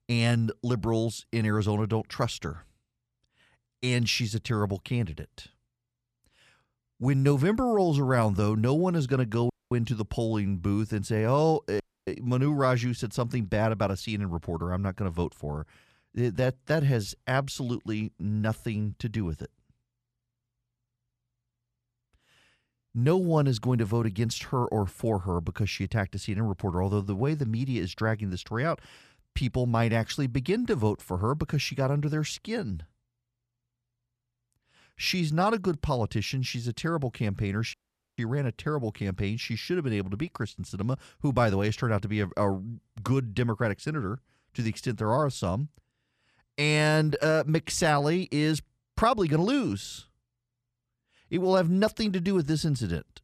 And liberals in Arizona don't trust her, and she's a terrible candidate. When November rolls around, though, no one is going to go into the polling booth and say, "Oh, Manu Raju said something bad about a CNN reporter. I'm not going to vote for her." That that has absolutely nothing to do with it. No one is going to vote against her or for her because she attacked a CNN reporter. Although the way the media is dragging this story out. People might actually begin to vote for her because she got under their skin. She's not a good politician. She's a terrible campaigner. She ran a terrible campaign. She should have been able to beat Kristen Cinema, who, by the way, has turned out to be a, a good Democratic senator to the extent there are some. And uh, McSally is probably going to lose. It will have nothing to do with this incident.